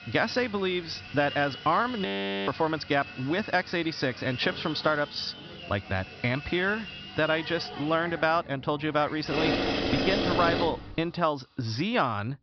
Gasse believes that as ARM narrows performance gap with x86 and chips from startups like that Ampere that I just learned about and told you about recently begin to rival Intel's Xeon,